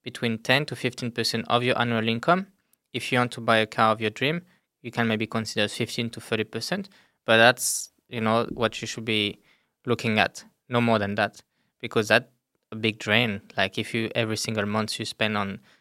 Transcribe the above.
between 10 to 15% of your annual income if you want to buy a car of your dream. You can maybe consider 15 to 30%, but that's, you know, what you should be looking at. No more than that, because that's a big drain. Like if you, every single month you spend on,